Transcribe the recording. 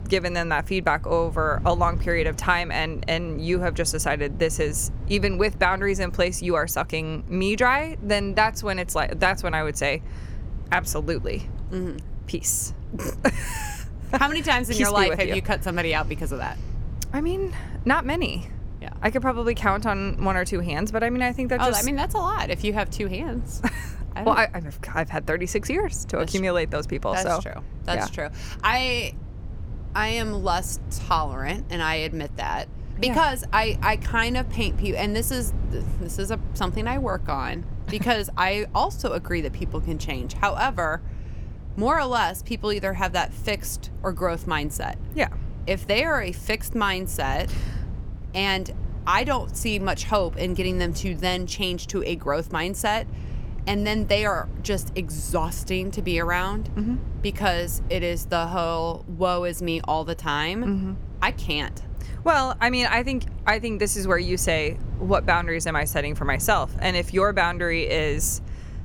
given them that feedback over a long period of time and, and you have just decided this is even with boundaries in place you are sucking me dry then that's when it's like that's when i would say absolutely mm-hmm. peace how many times in peace your life have you. you cut somebody out because of that i mean not many yeah, I could probably count on one or two hands, but I mean, I think that's just... Oh, I mean, that's a lot if you have two hands. I well, I, I've, I've had thirty six years to that's accumulate tr- those people. That's so. true. That's yeah. true. I, I am less tolerant, and I admit that because yeah. I, I kind of paint people, and this is this is a something I work on because I also agree that people can change. However, more or less, people either have that fixed or growth mindset. Yeah, if they are a fixed mindset and i don't see much hope in getting them to then change to a growth mindset and then they are just exhausting to be around mm-hmm. because it is the whole woe is me all the time mm-hmm. i can't well i mean i think i think this is where you say what boundaries am i setting for myself and if your boundary is